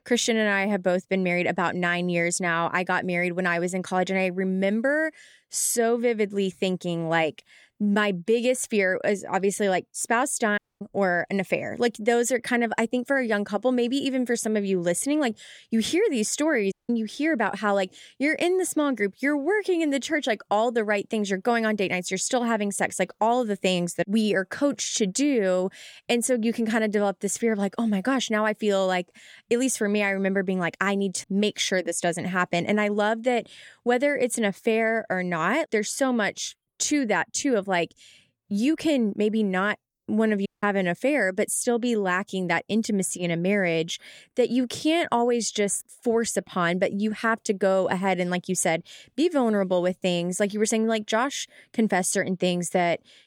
Christian and I have both been married about nine years now. I got married when I was in college. And I remember so vividly thinking, like, my biggest fear is obviously like spouse dying or an affair. Like, those are kind of, I think, for a young couple, maybe even for some of you listening, like, you hear these stories and you hear about how, like, you're in the small group, you're working in the church, like, all the right things, you're going on date nights, you're still having sex, like, all of the things that we are coached to do. And so you can kind of develop this fear of, like, oh my gosh, now I feel like, at least for me, I remember being like, I need to make sure this doesn't happen. And I love that whether it's an affair or not, there's so much. To that, too, of like you can maybe not one of you have an affair, but still be lacking that intimacy in a marriage that you can't always just force upon, but you have to go ahead and, like you said, be vulnerable with things. Like you were saying, like Josh confessed certain things that